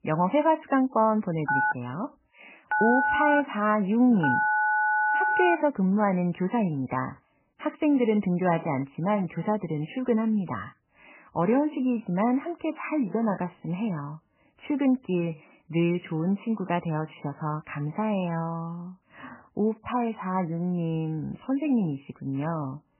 영어 회화수강권 보내드릴게요. 5846님, 학교에서 근무하는 교사입니다. 학생들은 등교하지 않지만 교사들은 출근합니다. 어려운 시기이지만 함께 잘 이겨나갔음 해요. 출근길 늘 좋은 친구가 되어주셔서 감사해요. 5846님, 선생님이시군요.